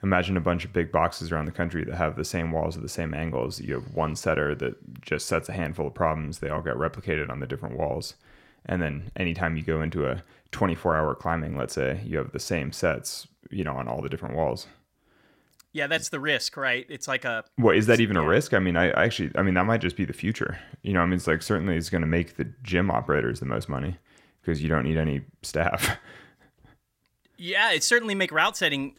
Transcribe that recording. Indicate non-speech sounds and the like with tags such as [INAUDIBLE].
imagine a bunch of big boxes around the country that have the same walls at the same angles. You have one setter that just sets a handful of problems, they all get replicated on the different walls. And then anytime you go into a 24 hour climbing, let's say, you have the same sets, you know, on all the different walls yeah that's the risk right it's like a well is that even a yeah. risk i mean I, I actually i mean that might just be the future you know i mean it's like certainly it's going to make the gym operators the most money because you don't need any staff [LAUGHS] yeah it certainly make route setting